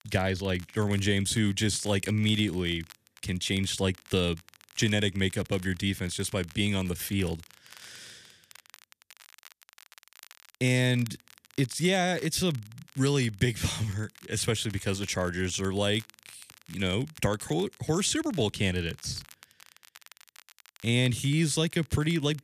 guys like derwin james who just like immediately can change like the genetic makeup of your defense just by being on the field and it's yeah it's a really big bummer especially because the chargers are like you know dark horse super bowl candidates and he's like a pretty like